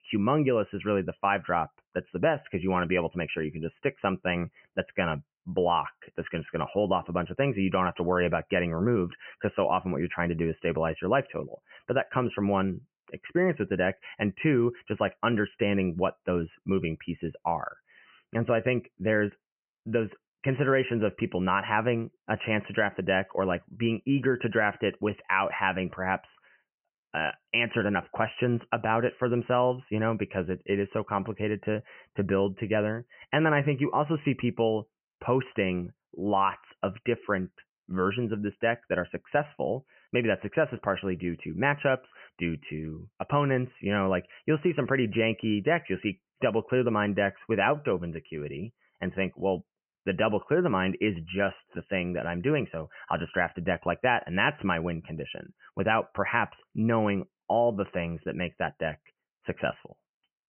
humungulus is really the five-drop that's the best, because you want to be able to make sure you can just stick something that's going to block that's just going to hold off a bunch of things that you don't have to worry about getting removed because so often what you're trying to do is stabilize your life total but that comes from one experience with the deck and two just like understanding what those moving pieces are and so i think there's those considerations of people not having a chance to draft the deck or like being eager to draft it without having perhaps uh, answered enough questions about it for themselves you know because it, it is so complicated to to build together and then i think you also see people Posting lots of different versions of this deck that are successful. Maybe that success is partially due to matchups, due to opponents. You know, like you'll see some pretty janky decks. You'll see double clear the mind decks without Dovin's Acuity, and think, well, the double clear the mind is just the thing that I'm doing. So I'll just draft a deck like that, and that's my win condition, without perhaps knowing all the things that make that deck successful.